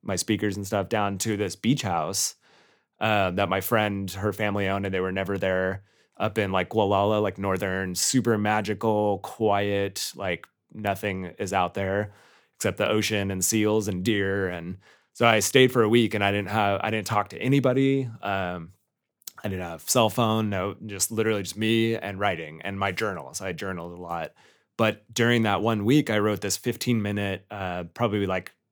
my speakers and stuff down to this beach house uh, that my friend her family owned and they were never there up in like wallala like northern super magical quiet like nothing is out there except the ocean and seals and deer and so i stayed for a week and i didn't have i didn't talk to anybody um, i didn't have cell phone no just literally just me and writing and my journals i journaled a lot but during that one week, I wrote this 15-minute, uh, probably like